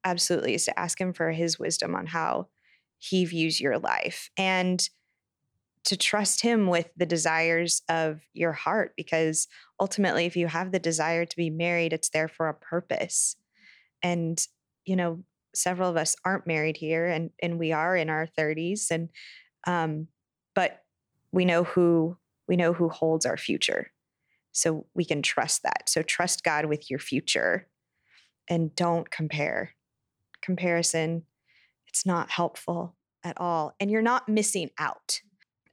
absolutely is to ask him for his wisdom on how he views your life, and to trust Him with the desires of your heart, because ultimately, if you have the desire to be married, it's there for a purpose. And you know, several of us aren't married here, and and we are in our 30s, and um, but we know who we know who holds our future, so we can trust that. So trust God with your future, and don't compare comparison. It's not helpful at all, and you're not missing out.